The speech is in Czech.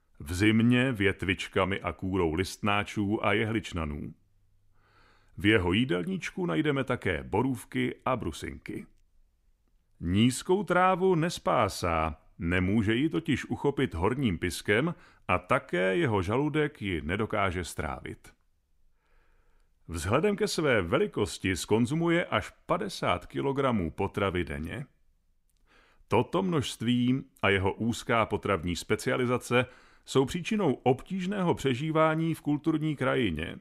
V zimě větvičkami a kůrou listnáčů a jehličnanů. V jeho jídelníčku najdeme také borůvky a brusinky. Nízkou trávu nespásá, nemůže ji totiž uchopit horním piskem a také jeho žaludek ji nedokáže strávit. Vzhledem ke své velikosti skonzumuje až 50 kg potravy denně. Toto množství a jeho úzká potravní specializace jsou příčinou obtížného přežívání v kulturní krajině.